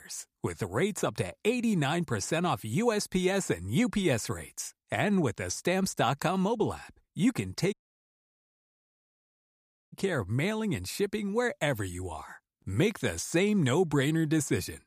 With rates up to 89% off USPS and UPS rates. And with the Stamps.com mobile app, you can take care of mailing and shipping wherever you are. Make the same no brainer decision